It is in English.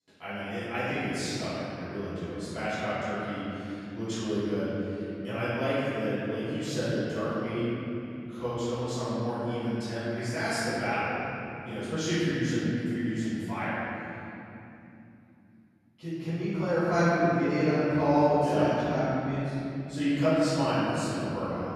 I mean it, I think it's stunning. I really do. a spatchcock turkey looks really good. and I like that like you said, the dark meat cooks almost on a more even temp because that's the battle, you know especially if you're using if you're using fire can you clarify for the idiot on the call what yeah. spatch cocking means? So you cut the spine of a of a bird out.